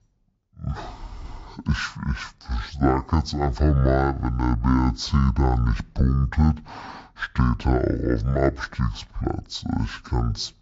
ich, ich sage jetzt einfach mal, wenn der BRC da nicht punktet, steht er auch auf dem Abstiegsplatz. Ich kann es